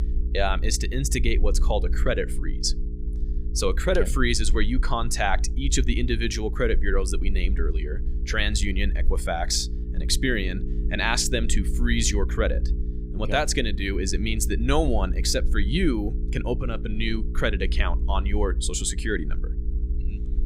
um, is to instigate what's called a credit freeze. So, a credit okay. freeze is where you contact each of the individual credit bureaus that we named earlier: TransUnion, Equifax an Experian, and ask them to freeze your credit. And what okay. that's going to do is it means that no one except for you can open up a new credit account on your social security number. Mm-hmm.